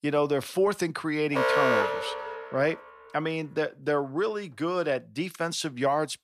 you know they're fourth in creating turnovers right I mean, they're really good at defensive yards